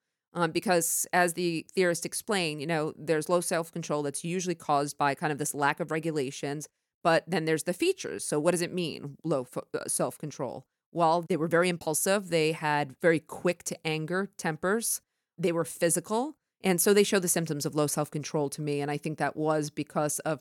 um, because, as the theorist explained, you know, there's low self control that's usually caused by kind of this lack of regulations, but then there's the features. So, what does it mean, low fo- self control? Well, they were very impulsive, they had very quick to anger tempers, they were physical. And so they show the symptoms of low self control to me. And I think that was because of